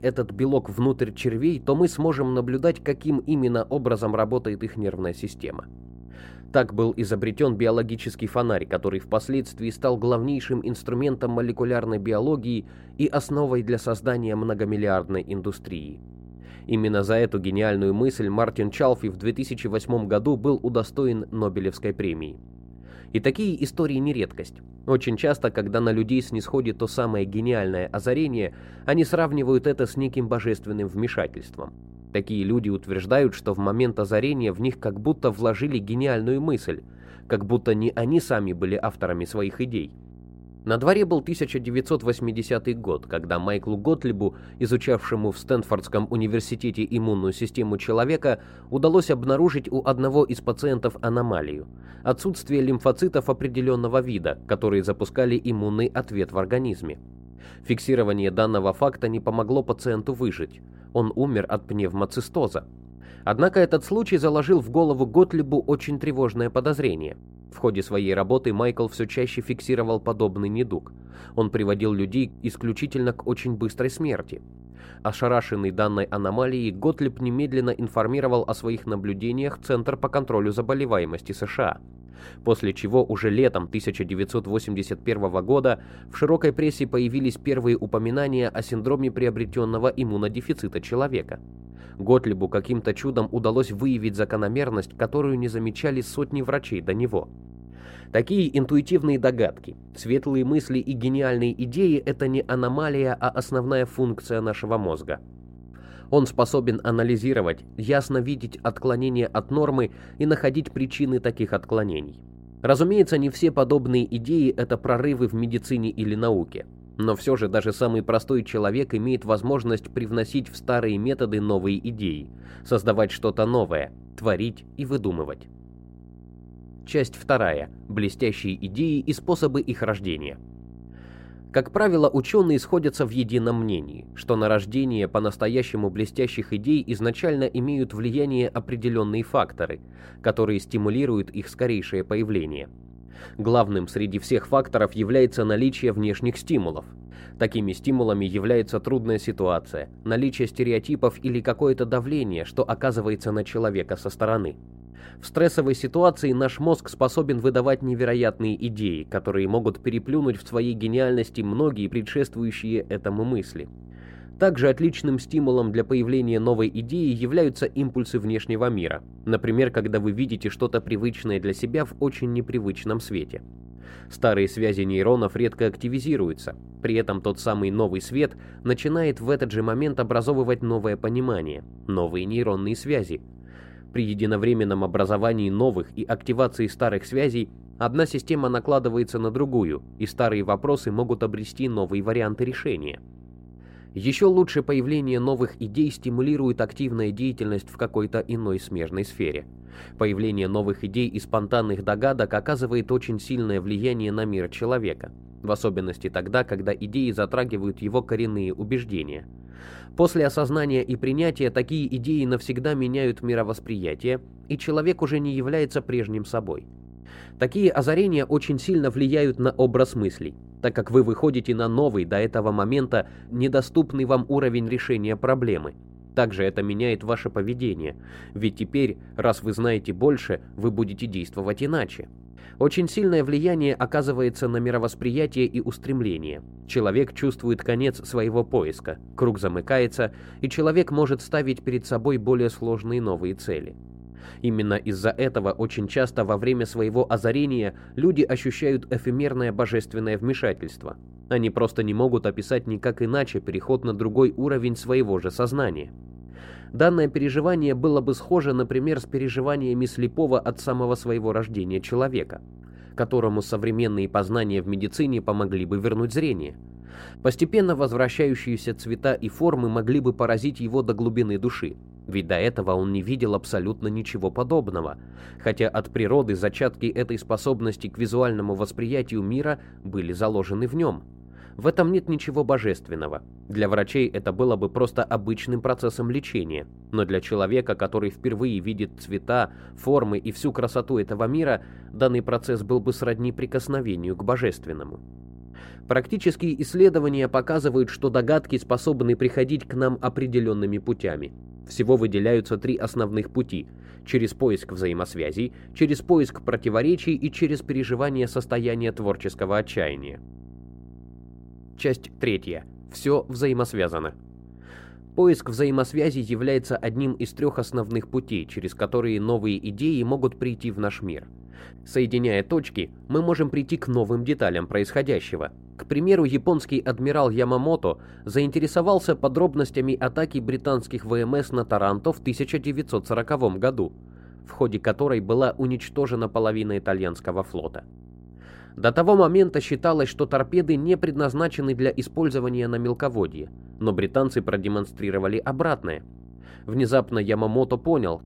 этот белок внутрь червей, то мы сможем наблюдать, каким именно образом работает их нервная система. Так был изобретен биологический фонарь, который впоследствии стал главнейшим инструментом молекулярной биологии и основой для создания многомиллиардной индустрии. Именно за эту гениальную мысль Мартин Чалфи в 2008 году был удостоен Нобелевской премии. И такие истории не редкость. Очень часто, когда на людей снисходит то самое гениальное озарение, они сравнивают это с неким божественным вмешательством. Такие люди утверждают, что в момент озарения в них как будто вложили гениальную мысль, как будто не они сами были авторами своих идей. На дворе был 1980 год, когда Майклу Готлибу, изучавшему в Стэнфордском университете иммунную систему человека, удалось обнаружить у одного из пациентов аномалию ⁇ отсутствие лимфоцитов определенного вида, которые запускали иммунный ответ в организме. Фиксирование данного факта не помогло пациенту выжить. Он умер от пневмоцистоза. Однако этот случай заложил в голову Готлибу очень тревожное подозрение. В ходе своей работы Майкл все чаще фиксировал подобный недуг. Он приводил людей исключительно к очень быстрой смерти. Ошарашенный данной аномалией, Готлиб немедленно информировал о своих наблюдениях Центр по контролю заболеваемости США. После чего уже летом 1981 года в широкой прессе появились первые упоминания о синдроме приобретенного иммунодефицита человека – Готлибу каким-то чудом удалось выявить закономерность, которую не замечали сотни врачей до него. Такие интуитивные догадки, светлые мысли и гениальные идеи – это не аномалия, а основная функция нашего мозга. Он способен анализировать, ясно видеть отклонения от нормы и находить причины таких отклонений. Разумеется, не все подобные идеи – это прорывы в медицине или науке. Но все же даже самый простой человек имеет возможность привносить в старые методы новые идеи, создавать что-то новое, творить и выдумывать. Часть 2. Блестящие идеи и способы их рождения. Как правило, ученые сходятся в едином мнении, что на рождение по-настоящему блестящих идей изначально имеют влияние определенные факторы, которые стимулируют их скорейшее появление. Главным среди всех факторов является наличие внешних стимулов. Такими стимулами является трудная ситуация, наличие стереотипов или какое-то давление, что оказывается на человека со стороны. В стрессовой ситуации наш мозг способен выдавать невероятные идеи, которые могут переплюнуть в своей гениальности многие предшествующие этому мысли. Также отличным стимулом для появления новой идеи являются импульсы внешнего мира например, когда вы видите что-то привычное для себя в очень непривычном свете. Старые связи нейронов редко активизируются, при этом тот самый новый свет начинает в этот же момент образовывать новое понимание, новые нейронные связи. При единовременном образовании новых и активации старых связей одна система накладывается на другую, и старые вопросы могут обрести новые варианты решения. Еще лучше появление новых идей стимулирует активная деятельность в какой-то иной смежной сфере. Появление новых идей и спонтанных догадок оказывает очень сильное влияние на мир человека, в особенности тогда, когда идеи затрагивают его коренные убеждения. После осознания и принятия такие идеи навсегда меняют мировосприятие, и человек уже не является прежним собой. Такие озарения очень сильно влияют на образ мыслей так как вы выходите на новый до этого момента недоступный вам уровень решения проблемы. Также это меняет ваше поведение, ведь теперь, раз вы знаете больше, вы будете действовать иначе. Очень сильное влияние оказывается на мировосприятие и устремление. Человек чувствует конец своего поиска, круг замыкается, и человек может ставить перед собой более сложные новые цели. Именно из-за этого очень часто во время своего озарения люди ощущают эфемерное божественное вмешательство. Они просто не могут описать никак иначе переход на другой уровень своего же сознания. Данное переживание было бы схоже, например, с переживаниями слепого от самого своего рождения человека, которому современные познания в медицине помогли бы вернуть зрение. Постепенно возвращающиеся цвета и формы могли бы поразить его до глубины души. Ведь до этого он не видел абсолютно ничего подобного, хотя от природы зачатки этой способности к визуальному восприятию мира были заложены в нем. В этом нет ничего божественного. Для врачей это было бы просто обычным процессом лечения. Но для человека, который впервые видит цвета, формы и всю красоту этого мира, данный процесс был бы сродни прикосновению к божественному. Практические исследования показывают, что догадки способны приходить к нам определенными путями – всего выделяются три основных пути – через поиск взаимосвязей, через поиск противоречий и через переживание состояния творческого отчаяния. Часть третья. Все взаимосвязано. Поиск взаимосвязи является одним из трех основных путей, через которые новые идеи могут прийти в наш мир. Соединяя точки, мы можем прийти к новым деталям происходящего, к примеру, японский адмирал Ямамото заинтересовался подробностями атаки британских ВМС на Таранто в 1940 году, в ходе которой была уничтожена половина итальянского флота. До того момента считалось, что торпеды не предназначены для использования на мелководье, но британцы продемонстрировали обратное. Внезапно Ямамото понял,